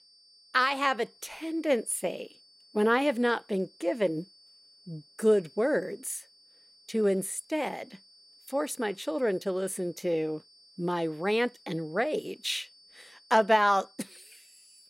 i have a tendency when i have not been given good words to instead force my children to listen to my rant and rage about